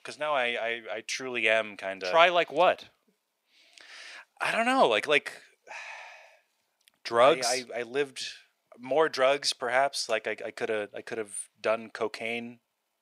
now I, I I truly am kind of try like what I don't know like like drugs I, I I lived more drugs perhaps like I could have I could have done cocaine.